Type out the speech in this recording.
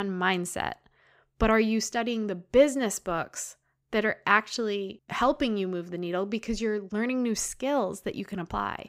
mindset, but are you studying the business books? That are actually helping you move the needle because you're learning new skills that you can apply.